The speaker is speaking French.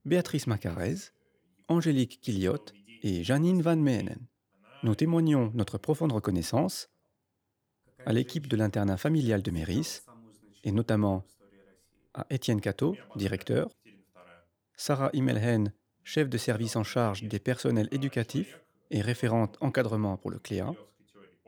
Béatrice Macarez, Angélique Kiliot et Janine van Meenen. Nous témoignons notre profonde reconnaissance à l'équipe de l'internat familial de Méris, et notamment à Étienne Cato, directeur, Sarah Immelhen, Chef de service en charge des personnels éducatifs et référente encadrement pour le cléa